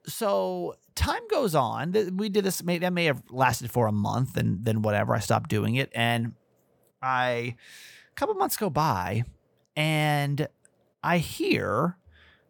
so time goes on. We did this. Maybe that may have lasted for a month, and then whatever. I stopped doing it, and I a couple of months go by, and I hear